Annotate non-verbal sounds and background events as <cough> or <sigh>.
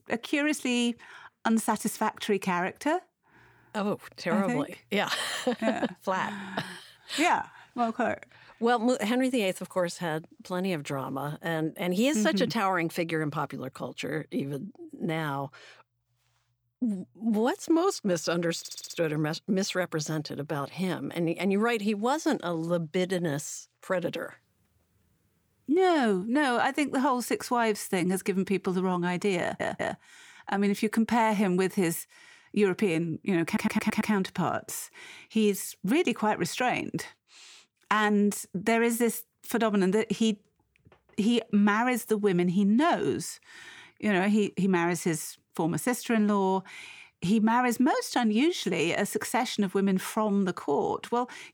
a curiously unsatisfactory character. Oh, terribly, yeah, yeah. <laughs> flat, yeah. Well, well, Henry VIII, of course, had plenty of drama, and, and he is mm-hmm. such a towering figure in popular culture even now. What's most misunderstood or misrepresented about him? And, and you're right, he wasn't a libidinous predator. No, no. I think the whole Six Wives thing has given people the wrong idea. I mean, if you compare him with his European you know, counterparts, he's really quite restrained. And there is this phenomenon that he he marries the women he knows. You know, he he marries his former sister-in-law. He marries most unusually a succession of women from the court. Well,